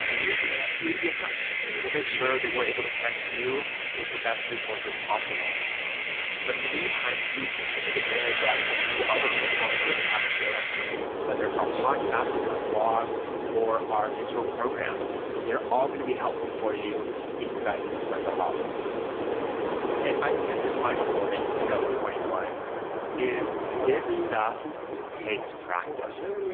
need, please be in touch and we'll make sure that we're able to connect you with the best resources possible. But in the meantime, please continue to take advantage of the other resources that we have available, whether it's our podcast or our blog or our digital programs. They're all going to be helpful for you in your diabetes and mental health. And my fifth and final learning from 2021 is this stuff takes practice.